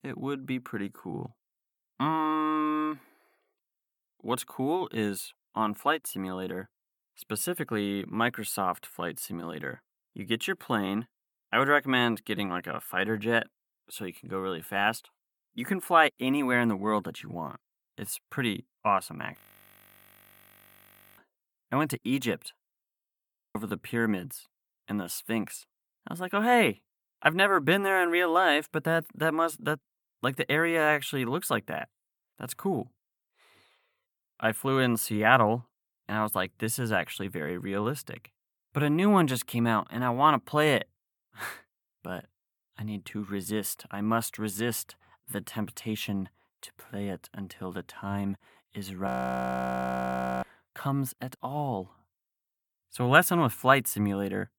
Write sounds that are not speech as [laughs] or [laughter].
It would be pretty cool. Um What's cool is on Flight Simulator, specifically Microsoft Flight Simulator. You get your plane. I would recommend getting like a fighter jet so you can go really fast. You can fly anywhere in the world that you want. It's pretty awesome actually. I went to Egypt over the pyramids and the sphinx i was like oh hey i've never been there in real life but that that must that like the area actually looks like that that's cool i flew in seattle and i was like this is actually very realistic but a new one just came out and i want to play it [laughs] but i need to resist i must resist the temptation to play it until the time is right comes at all so a lesson with flight simulator,